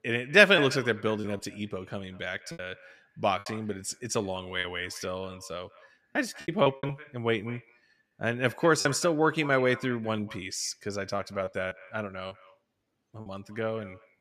it, and it definitely looks like they're building up to Ippo coming back to boxing, but it's it's a long way away still, and so I just keep hoping and waiting. And of course I'm still working my way through one piece because I talked about that, I don't know, a month ago and